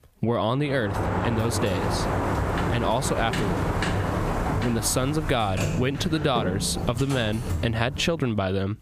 were on the earth in those days and also afterward. When the sons of God went to the daughters of the men and had children by them,